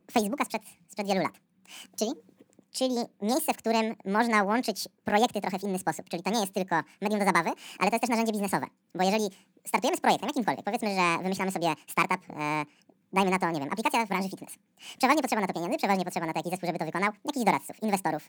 Facebooka sprzed, sprzed wielu lat. Czyli? Czyli miejsce, w którym można łączyć Projekty trochę w inny sposób, czyli to nie jest tylko medium do zabawy, ale to jest też narzędzie biznesowe. Bo jeżeli startujemy z projektem jakimkolwiek, powiedzmy, że wymyślamy sobie startup, e, dajmy na to, nie wiem, aplikacja w branży fitness. Przeważnie potrzeba na to pieniędzy, przeważnie potrzeba na to jakiś zespół, żeby to wykonał. jakichś doradców, inwestorów,